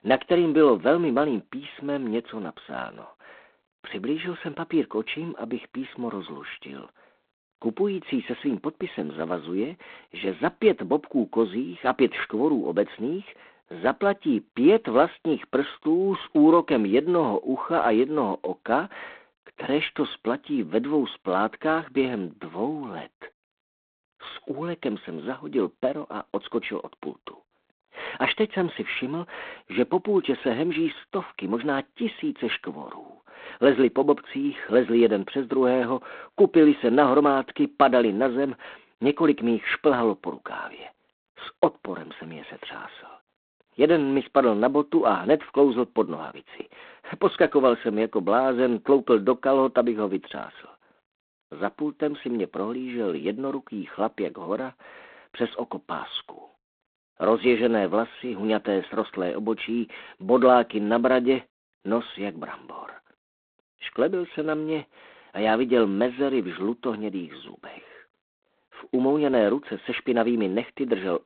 na kterým bylo velmi malým písmem něco napsáno. Přiblížil jsem papír k očím, abych písmo rozluštil. Kupující se svým podpisem zavazuje, že za pět bobků kozích a pět škvorů obecných zaplatí pět vlastních prstů s úrokem jednoho ucha a jednoho oka, kteréž to splatí ve dvou splátkách během dvou let. S úlekem jsem zahodil pero a odskočil od pultu. Až teď jsem si všiml, že po pultě se hemží stovky, možná tisíce škvorů. Lezli po bobcích, lezli jeden přes druhého, kupili se na hromádky, padali na zem, několik mých šplhalo po rukávě. S odporem jsem je setřásl. Jeden mi spadl na botu a hned vklouzl pod nohavici. Poskakoval jsem jako blázen, tloukl do kalhot, abych ho vytřásl. Za pultem si mě prohlížel jednoruký chlap jak hora přes oko pásku. Rozježené vlasy, hunaté srostlé obočí, bodláky na bradě, nos jak brambor. Šklebil se na mě a já viděl mezery v žlutohnědých zubech. V umouněné ruce se špinavými nechty držel